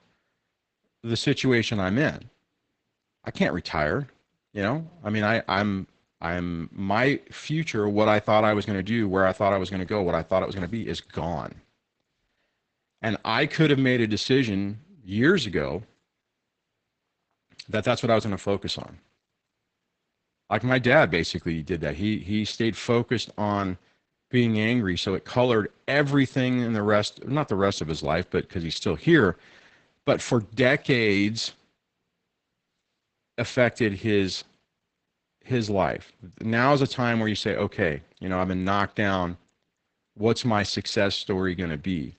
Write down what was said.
the situation I'm in. I can't retire, you know? I mean, I am I'm, I'm my future what I thought I was going to do, where I thought I was going to go, what I thought it was going to be is gone. And I could have made a decision years ago that that's what I was going to focus on. Like my dad basically did that. He he stayed focused on being angry, so it colored everything in the rest not the rest of his life, but cuz he's still here. But for decades affected his his life. Now is a time where you say okay, you know, I've been knocked down. What's my success story going to be?